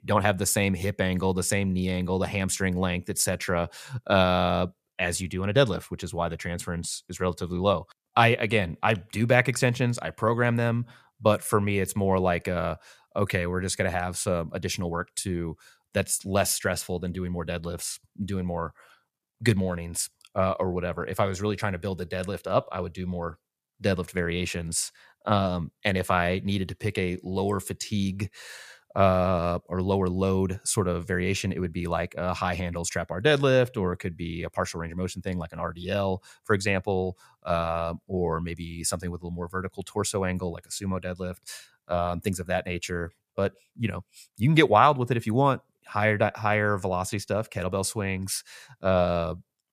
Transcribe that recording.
don't have the same hip angle, the same knee angle, the hamstring length, etc., cetera, uh, as you do on a deadlift, which is why the transference is relatively low. I again, I do back extensions. I program them. But for me, it's more like, uh, okay, we're just gonna have some additional work to that's less stressful than doing more deadlifts, doing more good mornings uh, or whatever. If I was really trying to build the deadlift up, I would do more deadlift variations, um, and if I needed to pick a lower fatigue. Uh, or lower load sort of variation, it would be like a high handles trap bar deadlift, or it could be a partial range of motion thing like an RDL, for example, uh, or maybe something with a little more vertical torso angle like a sumo deadlift, uh, things of that nature. But you know, you can get wild with it if you want higher higher velocity stuff, kettlebell swings,